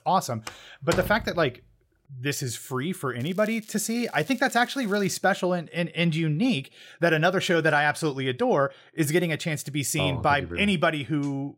awesome. But the fact that like this is free for anybody to see. I think that's actually really special and, and and unique that another show that I absolutely adore is getting a chance to be seen oh, by really anybody who